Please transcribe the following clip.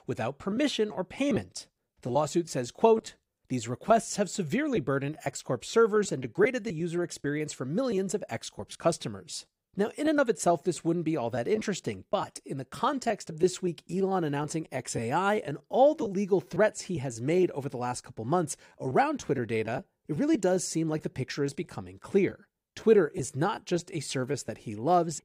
without permission or payment the lawsuit says quote these requests have severely burdened xcorp servers and degraded the user experience for millions of xcorp's customers now, in and of itself, this wouldn't be all that interesting, but in the context of this week Elon announcing XAI and all the legal threats he has made over the last couple months around Twitter data, it really does seem like the picture is becoming clear. Twitter is not just a service that he loves,